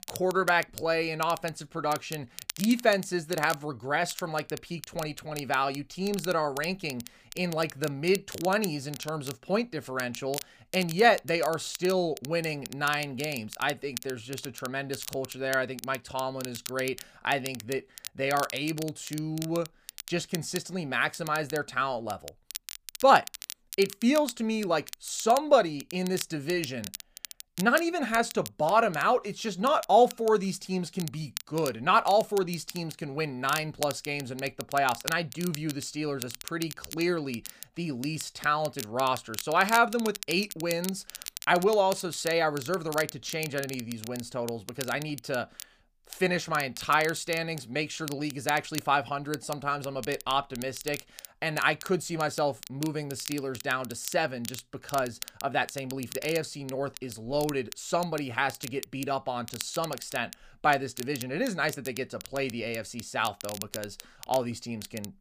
quarterback play and offensive production, defenses that have regressed from like the peak 2020 value, teams that are ranking in like the mid 20s in terms of point differential, and yet they are still winning nine games. I think there's just a tremendous culture there. I think Mike Tomlin is great. I think that they are able to just consistently maximize their talent level. But it feels to me like somebody in this division not even has to bottom out it's just not all four of these teams can be good not all four of these teams can win 9 plus games and make the playoffs and i do view the steelers as pretty clearly the least talented roster so i have them with 8 wins i will also say i reserve the right to change any of these wins totals because i need to finish my entire standings make sure the league is actually 500 sometimes i'm a bit optimistic and i could see myself moving the steelers down to 7 just because of that same belief the afc north is loaded somebody has to get beat up on to some extent by this division it is nice that they get to play the afc south though because all these teams can